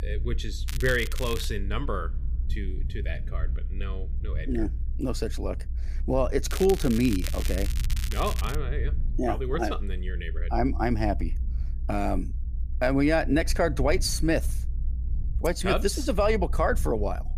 which is very close in number to to that card, but no, no yeah, no such luck. Well, it's cool to me, okay. No, I, I am yeah, yeah, probably worth something in your neighborhood. I'm I'm happy. Um, and we got next card, Dwight Smith. Dwight Smith, Cubs? this is a valuable card for a while.